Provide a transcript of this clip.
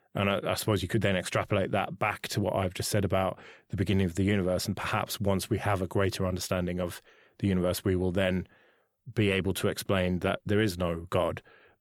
And I, I suppose you could then extrapolate that back to what I've just said about the beginning of the universe. And perhaps once we have a greater understanding of the universe, we will then be able to explain that there is no God.